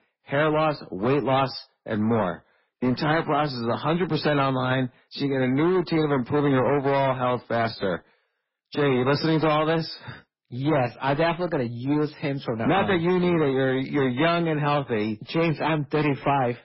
hair loss, weight loss, and more. The entire process is 100% online, so you get a new routine of improving your overall health faster. Jay, you listening to all this? yes, I definitely gonna use HIMS for now. Not on. that you need it, you're, you're young and healthy. James, I'm 35.